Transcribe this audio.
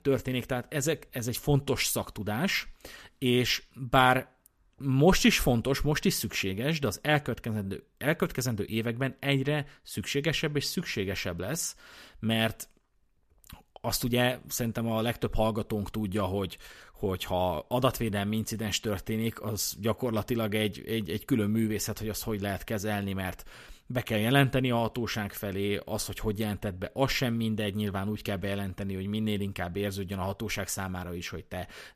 történik. Tehát ezek, ez egy fontos szaktudás, és bár most is fontos, most is szükséges, de az elkövetkezendő, években egyre szükségesebb és szükségesebb lesz, mert azt ugye szerintem a legtöbb hallgatónk tudja, hogy hogyha adatvédelmi incidens történik, az gyakorlatilag egy, egy, egy külön művészet, hogy az hogy lehet kezelni, mert be kell jelenteni a hatóság felé, az, hogy hogy jelentett be, az sem mindegy, nyilván úgy kell bejelenteni, hogy minél inkább érződjön a hatóság számára is, hogy te